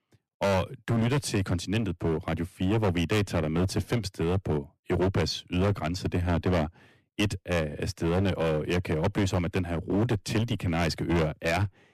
Og du lytter til kontinentet på Radio 4, hvor vi i dag tager dig med til fem steder på Europas ydre grænse. Det her, det var et af stederne, og jeg kan oplyse om, at den her rute til de kanariske øer er